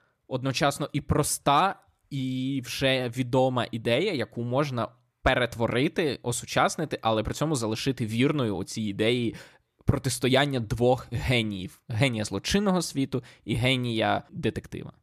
одночасно і проста, і вже відома ідея, яку можна перетворити, осучаснити, але при цьому залишити вірною у цій ідеї протистояння двох геніїв: генія злочинного світу і генія детектива.